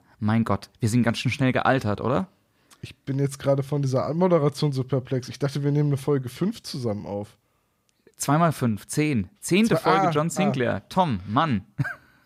Mein Gott, wir sind ganz schön schnell gealtert, oder? Ich bin jetzt gerade von dieser Moderation so perplex. Ich dachte, wir nehmen eine Folge fünf zusammen auf. Zweimal fünf, zehn, zehnte Zwei, Folge ah, John Sinclair, ah. Tom, Mann.